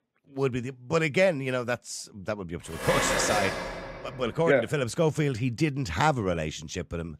Would be, the, but again, you know, that's that would be up to a court to decide. Well, according yeah. to Philip Schofield, he didn't have a relationship with him